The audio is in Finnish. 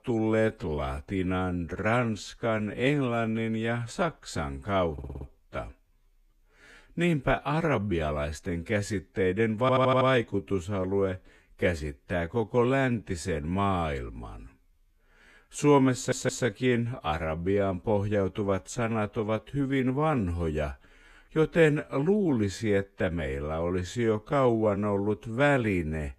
tulleet latinan, ranskan, englannin ja saksan kautta. Niinpä arabialaisten käsitteiden vaikutusalue käsittää koko läntisen maailman. Suomessakin arabiaan pohjautuvat sanat ovat hyvin vanhoja, joten luulisi, että meillä olisi jo kauan ollut väline,